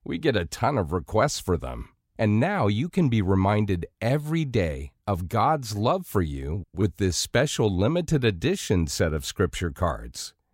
We get a ton of requests for them. And now you can be reminded every day of God's love for you with this special limited edition set of Scripture cards